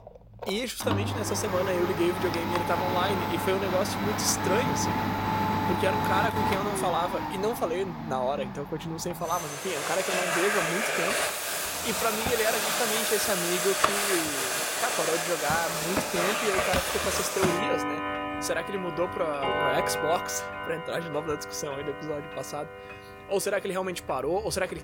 E justamente nessa semana eu liguei o videogame e ele estava online. E foi um negócio muito estranho, assim. Porque era um cara com quem eu não falava, e não falei na hora, então eu continuo sem falar, mas enfim, é um cara que eu não vejo há muito tempo. E para mim ele era justamente esse amigo que, tá, parou de jogar há muito tempo, e aí o cara fica com essas teorias, né? Será que ele mudou pra, pra Xbox, para entrar de novo na discussão aí do episódio passado? Ou será que ele realmente parou? Ou será que